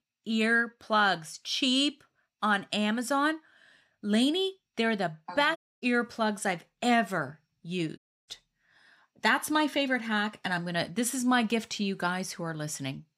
Earplugs cheap on Amazon. Laney, they're the best oh, earplugs I've ever used. That's my favorite hack. And I'm going to, this is my gift to you guys who are listening